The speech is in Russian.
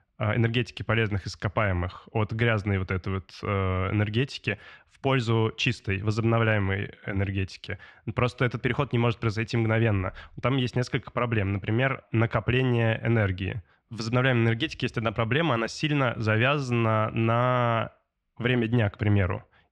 энергетики полезных ископаемых, от грязной вот этой вот энергетики в пользу чистой, возобновляемой энергетики. Просто этот переход не может произойти мгновенно. Там есть несколько проблем. Например, накопление энергии. В возобновляемой энергетике есть одна проблема, она сильно завязана на время дня, к примеру,